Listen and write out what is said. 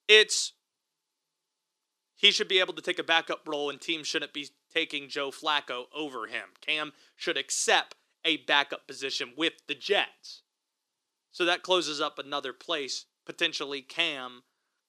it's he should be able to take a backup role and team shouldn't be taking joe flacco over him cam should accept a backup position with the jets so that closes up another place Potentially, Cam